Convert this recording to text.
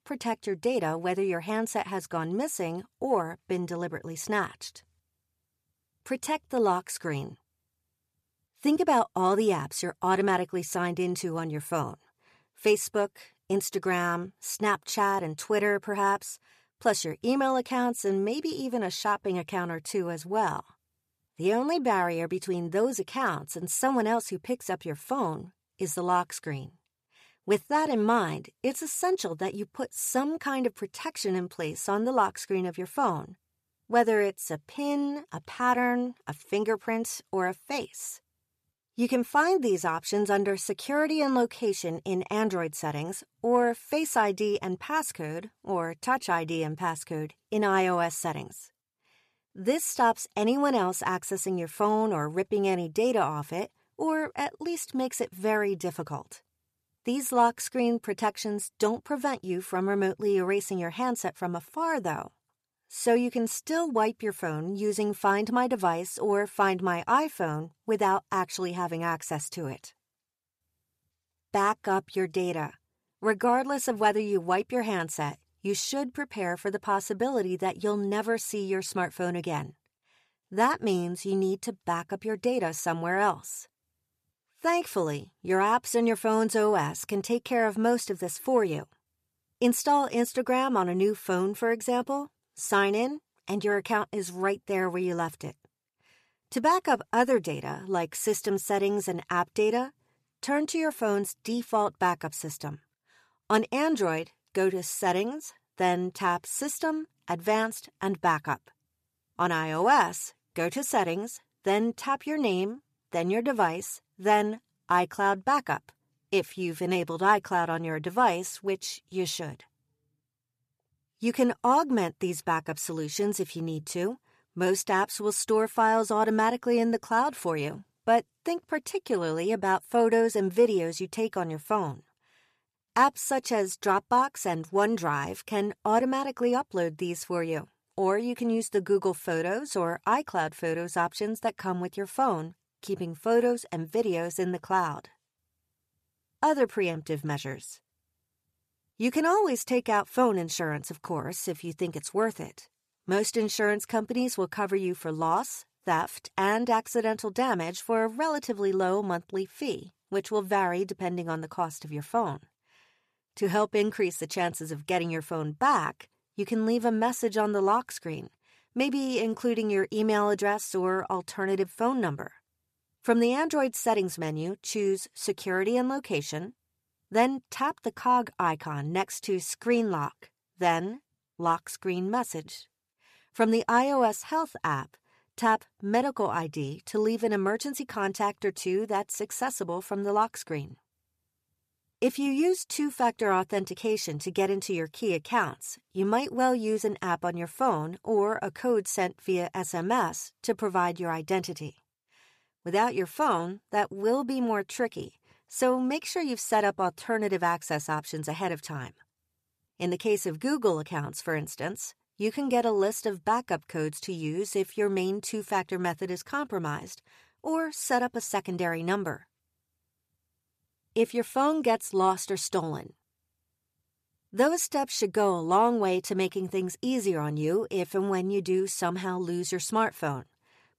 protect your data whether your handset has gone missing or been deliberately snatched. Protect the lock screen. Think about all the apps you're automatically signed into on your phone Facebook, Instagram, Snapchat, and Twitter, perhaps, plus your email accounts and maybe even a shopping account or two as well. The only barrier between those accounts and someone else who picks up your phone is the lock screen. With that in mind, it's essential that you put some kind of protection in place on the lock screen of your phone whether it's a pin, a pattern, a fingerprint or a face. You can find these options under security and location in Android settings or Face ID and passcode or Touch ID and passcode in iOS settings. This stops anyone else accessing your phone or ripping any data off it or at least makes it very difficult. These lock screen protections don't prevent you from remotely erasing your handset from afar though so you can still wipe your phone using find my device or find my iphone without actually having access to it back up your data regardless of whether you wipe your handset you should prepare for the possibility that you'll never see your smartphone again that means you need to back up your data somewhere else thankfully your apps and your phone's os can take care of most of this for you install instagram on a new phone for example Sign in, and your account is right there where you left it. To back up other data like system settings and app data, turn to your phone’s default backup system. On Android, go to Settings, then tap System, Advanced and Backup. On iOS, go to Settings, then tap your name, then your device, then iCloud Backup. If you’ve enabled iCloud on your device, which you should. You can augment these backup solutions if you need to. Most apps will store files automatically in the cloud for you, but think particularly about photos and videos you take on your phone. Apps such as Dropbox and OneDrive can automatically upload these for you, or you can use the Google Photos or iCloud Photos options that come with your phone, keeping photos and videos in the cloud. Other preemptive measures. You can always take out phone insurance, of course, if you think it's worth it. Most insurance companies will cover you for loss, theft, and accidental damage for a relatively low monthly fee, which will vary depending on the cost of your phone. To help increase the chances of getting your phone back, you can leave a message on the lock screen, maybe including your email address or alternative phone number. From the Android Settings menu, choose Security and Location. Then tap the cog icon next to Screen Lock, then Lock Screen Message. From the iOS Health app, tap Medical ID to leave an emergency contact or two that's accessible from the lock screen. If you use two factor authentication to get into your key accounts, you might well use an app on your phone or a code sent via SMS to provide your identity. Without your phone, that will be more tricky. So, make sure you've set up alternative access options ahead of time. In the case of Google accounts, for instance, you can get a list of backup codes to use if your main two factor method is compromised, or set up a secondary number. If your phone gets lost or stolen, those steps should go a long way to making things easier on you if and when you do somehow lose your smartphone.